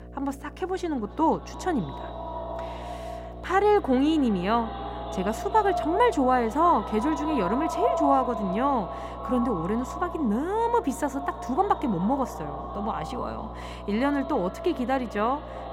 한번 싹 해보시는 것도 추천입니다. 8.102님이요. 제가 수박을 정말 좋아해서 계절 중에 여름을 제일 좋아하거든요. 그런데 올해는 수박이 너무 비싸서 딱두 번밖에 못 먹었어요. 너무 아쉬워요. 1년을 또 어떻게 기다리죠?